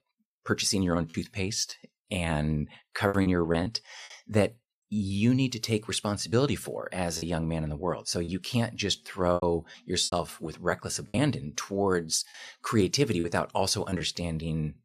purchasing your own toothpaste and covering your rent that you need to take responsibility for as a young man in the world. So you can't just throw yourself with reckless abandon towards creativity without also understanding